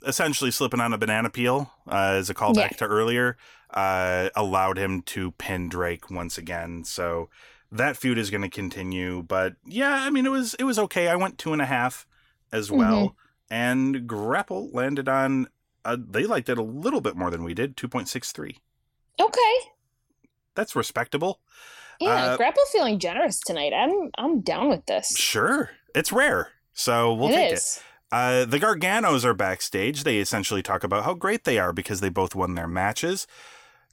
essentially slipping on a banana peel uh, as a callback yeah. to earlier uh, allowed him to pin Drake once again. So that feud is going to continue. But yeah, I mean it was it was okay. I went two and a half as well. Mm-hmm. And Grapple landed on. Uh, they liked it a little bit more than we did. Two point six three. Okay. That's respectable. Yeah, uh, Grapple feeling generous tonight. I'm I'm down with this. Sure, it's rare, so we'll it take is. it. Uh, the Garganos are backstage. They essentially talk about how great they are because they both won their matches.